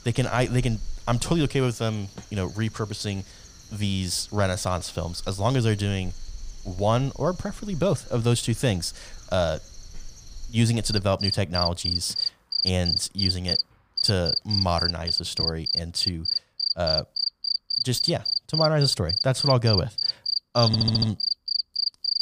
they can, I, they can, I'm totally okay with them, you know, repurposing these Renaissance films, as long as they're doing one or preferably both of those two things, uh, Using it to develop new technologies and using it to modernize the story and to uh, just, yeah, to modernize the story. That's what I'll go with. Um,